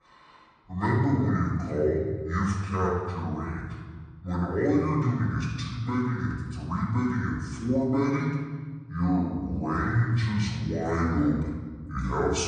Remember when you call, you've capped your range. When all you're doing is two betting and three betting and four betting, your range is wide open. You have